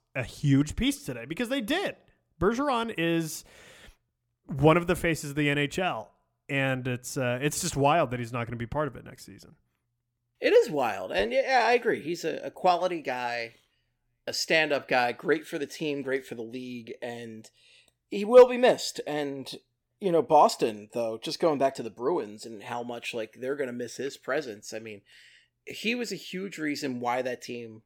a huge piece today because they did bergeron is one of the faces of the nhl and it's uh, it's just wild that he's not going to be part of it next season it is wild and yeah i agree he's a, a quality guy a stand-up guy great for the team great for the league and he will be missed. And, you know, Boston, though, just going back to the Bruins and how much, like, they're going to miss his presence. I mean, he was a huge reason why that team